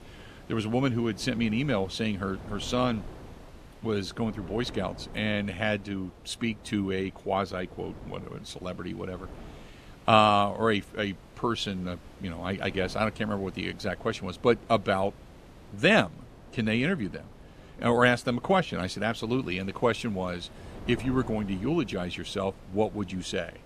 There was a woman who had sent me an email saying her her son was going through Boy Scouts and had to speak to a quasi quote whatever, celebrity whatever. Uh, or a a person, uh, you know, I, I guess I don't can't remember what the exact question was, but about them, can they interview them or ask them a question? I said absolutely. And the question was, if you were going to eulogize yourself, what would you say?